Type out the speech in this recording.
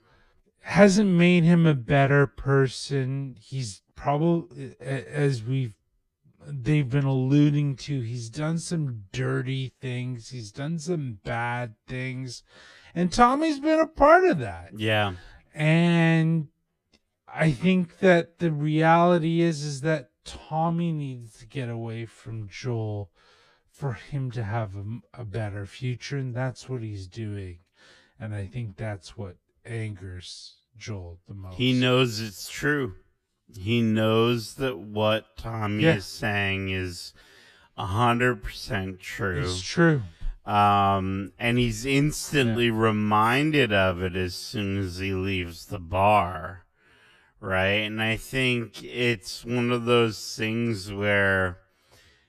so hasn't made him a better person he's probably as we've they've been alluding to he's done some dirty things, he's done some bad things, and Tommy's been a part of that. Yeah. And I think that the reality is is that Tommy needs to get away from Joel for him to have a, a better future. And that's what he's doing. And I think that's what angers Joel the most. He knows it's true. He knows that what Tommy yeah. is saying is a hundred percent true. It's true. Um and he's instantly yeah. reminded of it as soon as he leaves the bar. Right. And I think it's one of those things where